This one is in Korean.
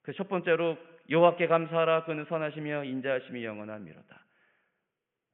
그첫 번째로 여호와께 감사하라 그는 선하시며 인자하시며 영원한 미로다